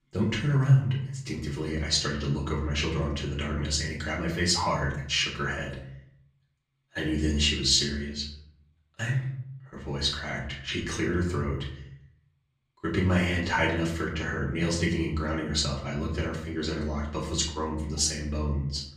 Don't turn around. Instinctively, I started to look over my shoulder onto the darkness. Annie grabbed my face hard and shook her head. I knew then she was serious. I'm. Her voice cracked. She cleared her throat. Gripping my hand tight enough for it to hurt, nails digging and grounding herself, I looked at our fingers interlocked. Both us grown from the same bones.